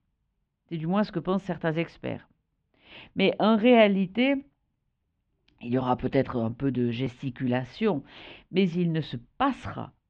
C'est du moins ce que pensent certains experts. Mais en réalité, il y aura peut-être un peu de gesticulation, mais il ne se passera